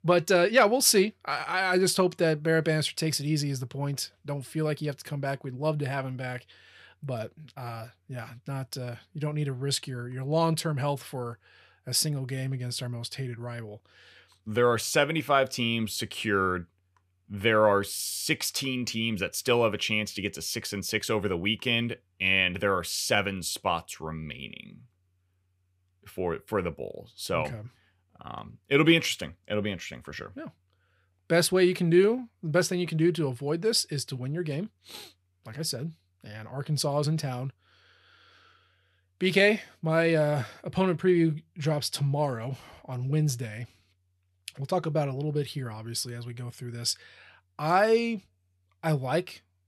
but uh, yeah, we'll see. I, I just hope that Barrett Bannister takes it easy. Is the point? Don't feel like you have to come back. We'd love to have him back, but uh, yeah, not. Uh, you don't need to risk your your long term health for a single game against our most hated rival. There are seventy five teams secured. There are 16 teams that still have a chance to get to six and six over the weekend. And there are seven spots remaining for, for the bowl. So okay. um, it'll be interesting. It'll be interesting for sure. Yeah. Best way you can do the best thing you can do to avoid this is to win your game. Like I said, and Arkansas is in town. BK, my uh, opponent preview drops tomorrow on Wednesday we'll talk about a little bit here obviously as we go through this i i like